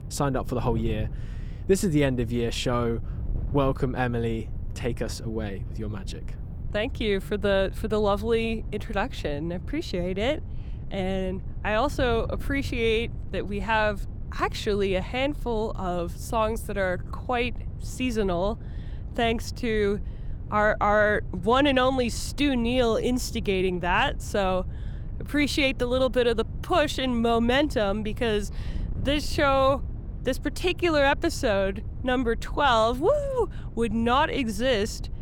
signed up for the whole year. This is the end of year show. Welcome, Emily. Take us away with your magic. Thank you for the, for the lovely introduction. I appreciate it. And I also appreciate that we have. Actually, a handful of songs that are quite seasonal, thanks to our, our one and only Stu Neal instigating that. So appreciate the little bit of the push and momentum because this show, this particular episode, number twelve, woo, would not exist